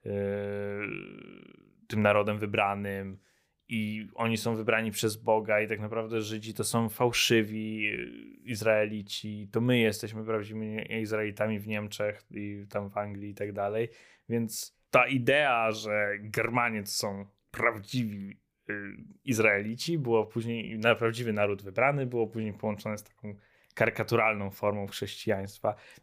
yy, tym narodem wybranym i oni są wybrani przez Boga, i tak naprawdę Żydzi to są fałszywi Izraelici. To my jesteśmy prawdziwymi Izraelitami w Niemczech i tam w Anglii, i tak dalej. Więc ta idea, że Germaniec są prawdziwi Izraelici, było później, no, prawdziwy naród wybrany, było później połączone z taką karykaturalną formą chrześcijaństwa.